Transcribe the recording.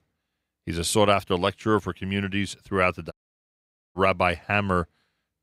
he's a sought-after lecturer for communities throughout the diaspora.